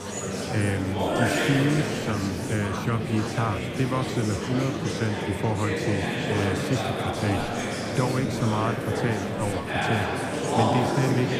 de fees, som øh, Shopee tager, det voksede med 100% i forhold til øh, sidste kvartal. Dog ikke så meget kvartal over kvartal. Men det er stadigvæk